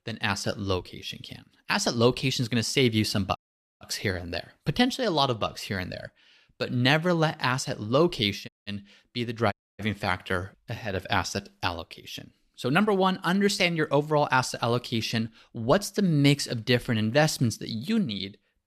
than asset location can. Asset location is gonna save you some bucks here and there, potentially a lot of bucks here and there, but never let asset location be the driving factor ahead of asset allocation. So number one, understand your overall asset allocation. What's the mix of different investments that you need?